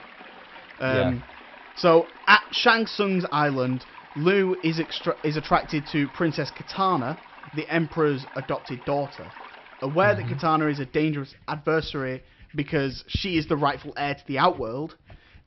Um yeah. so at Shang Tsung's Island, Lu is extra is attracted to Princess Katana, the Emperor's adopted daughter. Aware mm-hmm. that Katana is a dangerous adversary because she is the rightful heir to the outworld